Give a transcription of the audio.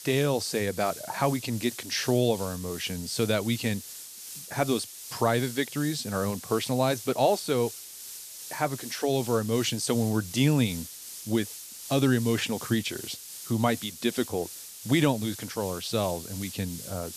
Dale say about how we can get control of our emotions so that we can have those private victories in our own personal lives, but also have a control of our emotions? So when we're dealing with other emotional creatures who might be difficult, we don't lose control ourselves and we can uh,